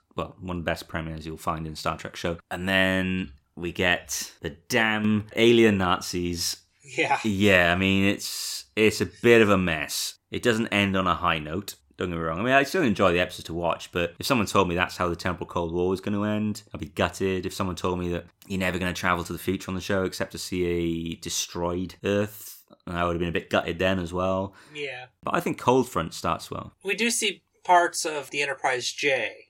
well, one of the best premieres you'll find in a Star Trek show. And then we get the damn alien Nazis. Yeah. Yeah. I mean, it's it's a bit of a mess. It doesn't end on a high note. Don't get me wrong. I mean, I still enjoy the episode to watch, but if someone told me that's how the Temporal Cold War was going to end, I'd be gutted. If someone told me that you're never going to travel to the future on the show except to see a destroyed Earth, I would have been a bit gutted then as well. Yeah. But I think Cold Front starts well. We do see parts of the Enterprise J.